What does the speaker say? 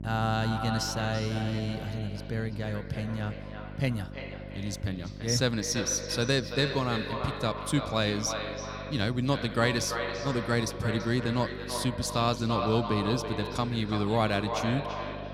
Ah, uh, you're gonna say I don't know if it's Berge or Pena. Pena. It is Pena. Yeah. seven assists. So they've they've gone um, and picked up two players. You know, with not the greatest not the greatest pedigree. They're not superstars. They're not world beaters. But they've come here with the right attitude.